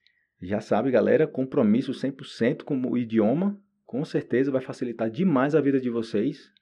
Já sabe, galera, compromisso 100% com o idioma. Com certeza vai facilitar demais a vida de vocês.